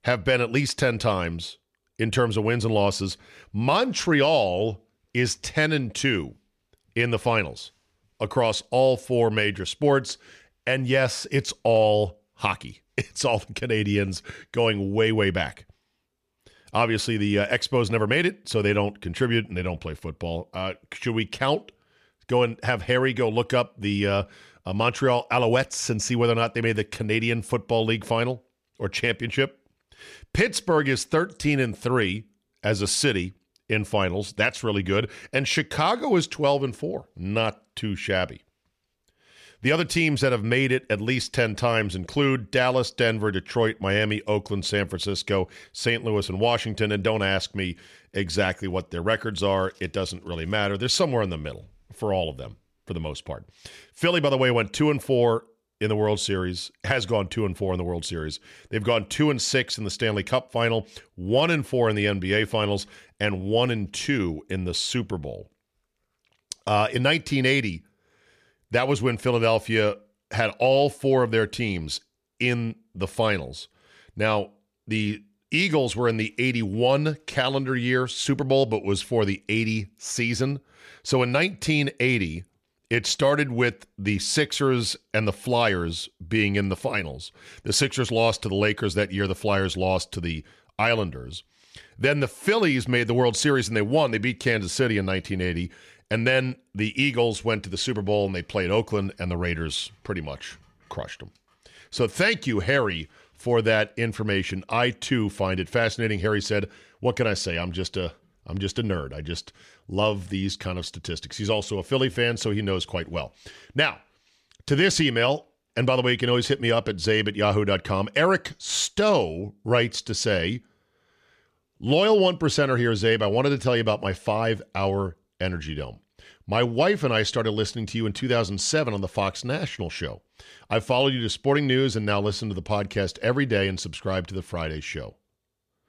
have been at least 10 times in terms of wins and losses, Montreal is 10 and 2 in the finals across all four major sports and yes it's all hockey it's all the canadians going way way back obviously the uh, expos never made it so they don't contribute and they don't play football uh, should we count go and have harry go look up the uh, uh, montreal alouettes and see whether or not they made the canadian football league final or championship pittsburgh is 13 and 3 as a city in finals that's really good and chicago is 12 and 4 not too shabby the other teams that have made it at least 10 times include dallas denver detroit miami oakland san francisco st louis and washington and don't ask me exactly what their records are it doesn't really matter they're somewhere in the middle for all of them for the most part philly by the way went two and four in the world series has gone two and four in the world series they've gone two and six in the stanley cup final one and four in the nba finals and one and two in the super bowl uh, in 1980 that was when Philadelphia had all four of their teams in the finals. Now, the Eagles were in the 81 calendar year Super Bowl, but was for the 80 season. So in 1980, it started with the Sixers and the Flyers being in the finals. The Sixers lost to the Lakers that year, the Flyers lost to the Islanders. Then the Phillies made the World Series and they won. They beat Kansas City in 1980. And then the Eagles went to the Super Bowl and they played Oakland and the Raiders pretty much crushed them. So thank you, Harry, for that information. I too find it fascinating. Harry said, What can I say? I'm just a I'm just a nerd. I just love these kind of statistics. He's also a Philly fan, so he knows quite well. Now, to this email, and by the way, you can always hit me up at zabe at yahoo.com. Eric Stowe writes to say, Loyal one here, Zabe. I wanted to tell you about my five-hour energy dome. My wife and I started listening to you in 2007 on the Fox National show. i followed you to Sporting News and now listen to the podcast every day and subscribe to the Friday show.